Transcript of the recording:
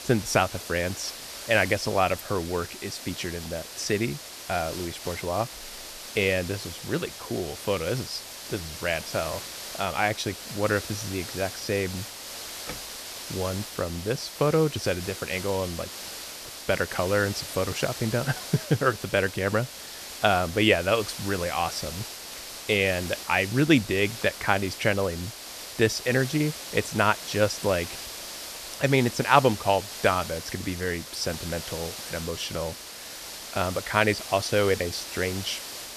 in the south of France, and I guess a lot of her work is featured in that city. uh Louis Bourgeois, and this is really cool photo. This is this is rad as hell. Um, I actually wonder if this is the exact same one from this photo, just at a different angle and like with better color and some Photoshopping done or with a better camera. Um, but yeah, that looks really awesome. And I really dig that Kanye's channeling this energy. It's not just like, I mean, it's an album called Don that's going to be very sentimental and emotional. Um, but Kanye's also in a strange